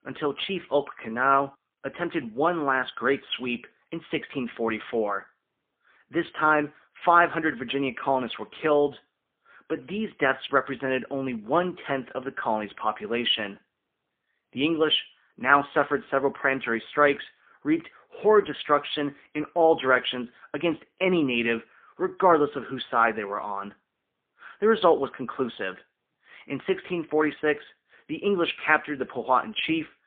until chief opecanau attempted one last great sweep in 1644 this time 500 virginia colonists were killed but these deaths represented only one tenth of the colony's population. The English, now suffered several peremptory strikes, reaped horrid destruction in all directions against any native, regardless of whose side they were on. The result was conclusive. In 1646, the English captured the Powhatan chief,